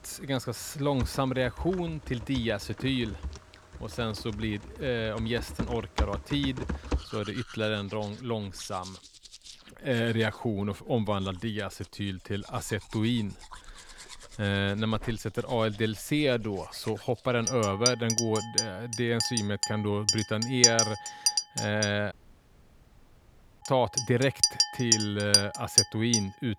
ganska långsam reaktion till diacetyl och sen så blir, eh, om gästen orkar och tid, så är det ytterligare en lång, långsam eh, reaktion och omvandlar diacetyl till acetoin. Eh, när man tillsätter AL-del-C då så hoppar den över, det eh, enzymet kan då bryta ner eh, alfa-acetolaktat direkt till eh, acetoin,